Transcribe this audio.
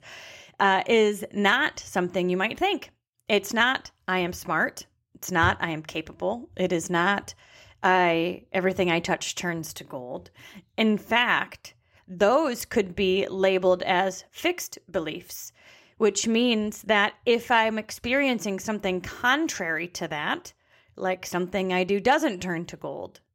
uh, is not something you might think. It's not I am smart. It's not I am capable. It is not I, everything I touch turns to gold. In fact, those could be labeled as fixed beliefs, which means that if I'm experiencing something contrary to that like something i do doesn't turn to gold